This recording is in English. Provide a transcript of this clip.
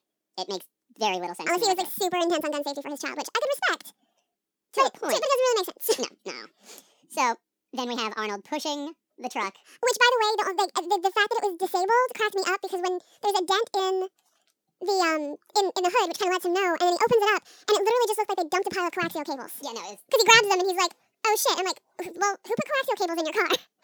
It makes very little sense unless to me he was way. like super intense on gun safety for his child, which I could respect to but, a point. To, but it doesn't really make sense. no, no. So then we have Arnold pushing the truck which by the way the the the fact that it was disabled cracked me up because when there's a dent in the um in in the hood which kind of lets him know and then he opens it up and it literally just looked like they dumped a pile of coaxial cables yeah no was- cuz he grabs them and he's like oh shit and i'm like well who put coaxial cables in your car